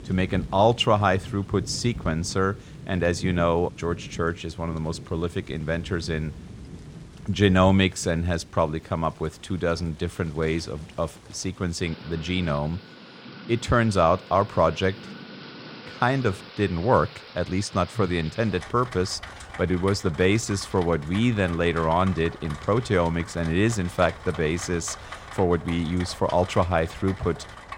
to make an ultra high throughput sequencer. And as you know, George Church is one of the most prolific inventors in genomics and has probably come up with two dozen different ways of, of sequencing the genome. It turns out our project kind of didn't work, at least not for the intended purpose, but it was the basis for what we then later on did in proteomics. And it is, in fact, the basis for what we use for ultra high throughput